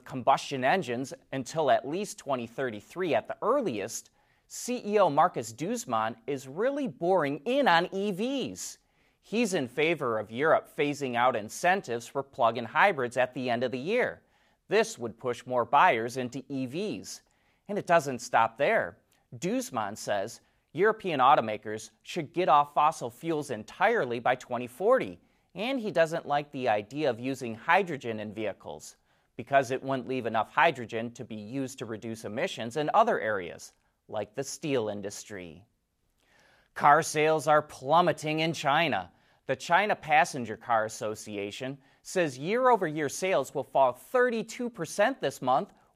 combustion engines until at least 2033 at the earliest, CEO Marcus Duesmann is really boring in on EVs. He's in favor of Europe phasing out incentives for plug-in hybrids at the end of the year. This would push more buyers into EVs. And it doesn't stop there. Duesmann says European automakers should get off fossil fuels entirely by 2040, and he doesn't like the idea of using hydrogen in vehicles because it wouldn't leave enough hydrogen to be used to reduce emissions in other areas, like the steel industry. Car sales are plummeting in China. The China Passenger Car Association says year over year sales will fall 32% this month,